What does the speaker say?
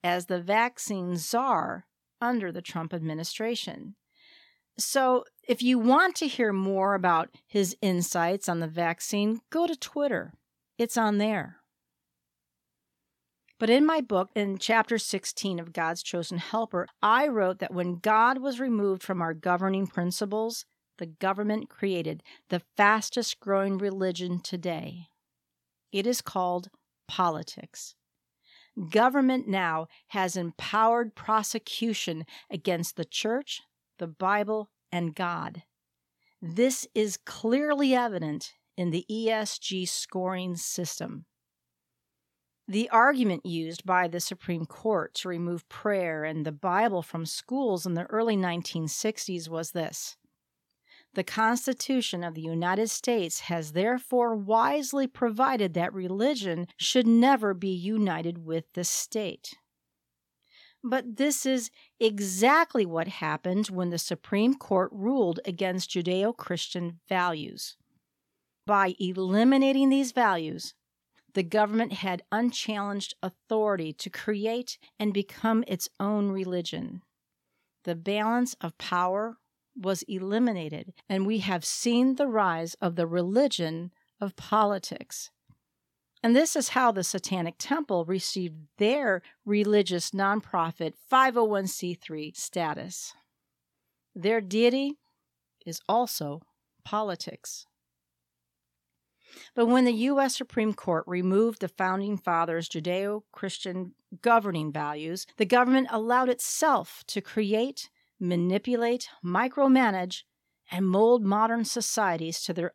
As the vaccine czar under the Trump administration. So, if you want to hear more about his insights on the vaccine, go to Twitter. It's on there. But in my book, in Chapter 16 of God's Chosen Helper, I wrote that when God was removed from our governing principles, the government created the fastest growing religion today. It is called politics. Government now has empowered prosecution against the church, the Bible, and God. This is clearly evident in the ESG scoring system. The argument used by the Supreme Court to remove prayer and the Bible from schools in the early 1960s was this. The Constitution of the United States has therefore wisely provided that religion should never be united with the state. But this is exactly what happened when the Supreme Court ruled against Judeo Christian values. By eliminating these values, the government had unchallenged authority to create and become its own religion. The balance of power, was eliminated, and we have seen the rise of the religion of politics. And this is how the Satanic Temple received their religious nonprofit 501 C three status. Their deity is also politics. But when the US Supreme Court removed the Founding Fathers' Judeo Christian governing values, the government allowed itself to create manipulate micromanage and mold modern societies to their